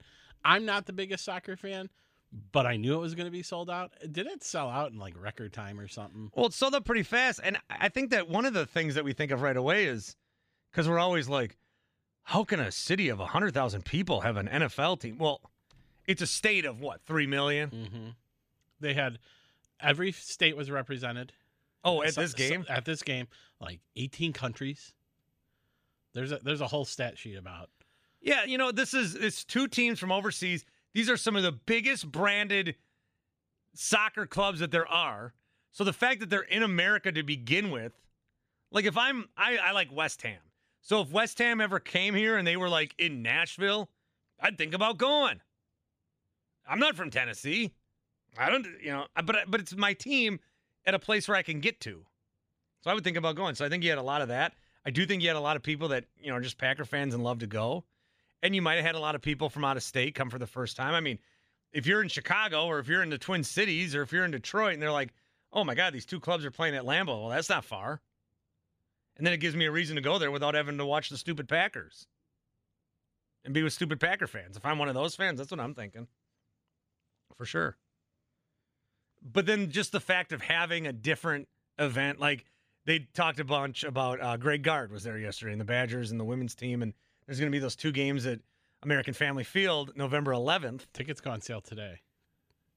I'm not the biggest soccer fan, but I knew it was going to be sold out. Did it sell out in like record time or something? Well, it sold out pretty fast. And I think that one of the things that we think of right away is because we're always like, how can a city of 100,000 people have an NFL team? Well, it's a state of what, 3 million? Mm-hmm. They had. Every state was represented. oh at so, this game so, at this game, like 18 countries. there's a there's a whole stat sheet about. Yeah, you know, this is' it's two teams from overseas. These are some of the biggest branded soccer clubs that there are. So the fact that they're in America to begin with, like if I'm I, I like West Ham. So if West Ham ever came here and they were like in Nashville, I'd think about going. I'm not from Tennessee. I don't you know, but but it's my team at a place where I can get to. So I would think about going. So I think you had a lot of that. I do think you had a lot of people that you know are just Packer fans and love to go. And you might have had a lot of people from out of state come for the first time. I mean, if you're in Chicago or if you're in the Twin Cities or if you're in Detroit and they're like, Oh my God, these two clubs are playing at Lambo. Well, that's not far. And then it gives me a reason to go there without having to watch the Stupid Packers and be with stupid Packer fans. If I'm one of those fans, that's what I'm thinking for sure. But then, just the fact of having a different event, like they talked a bunch about, uh, Greg Guard was there yesterday, and the Badgers and the women's team, and there's going to be those two games at American Family Field, November 11th. Tickets go on sale today.